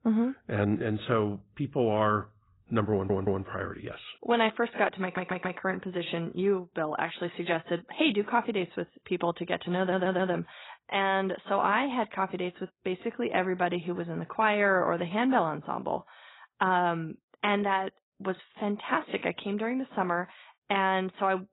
and and so people are. Number one priority, yes. When I first got to my current position, you, Bill, actually suggested, hey, do coffee dates with people to get to know them. And so I had coffee dates with basically everybody who was in the choir or the handbell ensemble. Um, and that was fantastic. I came during the summer. And so I